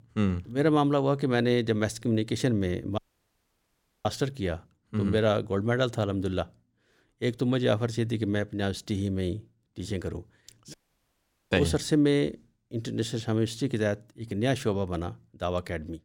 میرا معاملہ ہوا کہ میں نے جب میس کمیونیکیشن میں ماسٹر کیا تو میرا گولڈ میڈل تھا الحمدللہ ایک تو مجھے آفر چاہیے تھی کہ میں پنجاب یونیورسٹی ہی میں ہی ٹیچنگ کروں اس عرصے میں انٹرنیشنل اسلام یونیورسٹی کے تحت ایک نیا شعبہ بنا دعویٰ اکیڈمی